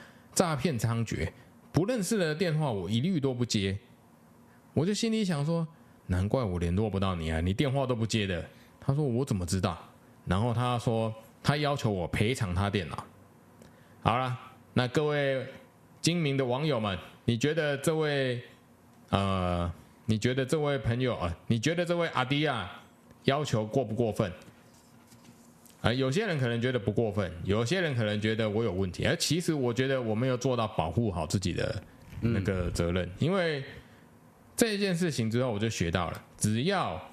，诈骗猖獗，不认识的电话我一律都不接。我就心里想说，难怪我联络不到你啊，你电话都不接的。他说我怎么知道？然后他说他要求我赔偿他电脑。好了，那各位精明的网友们，你觉得这位呃，你觉得这位朋友啊、呃，你觉得这位阿迪亚、啊、要求过不过分？呃、有些人可能觉得不过分，有些人可能觉得我有问题，而其实我觉得我没有做到保护好自己的那个责任。嗯、因为这件事情之后，我就学到了，只要